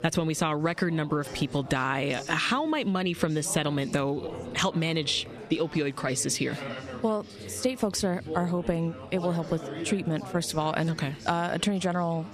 that's when we saw a record number of people die how might money from this settlement though help manage the opioid crisis here well, state folks are, are hoping it will help with treatment, first of all. And okay. uh, Attorney General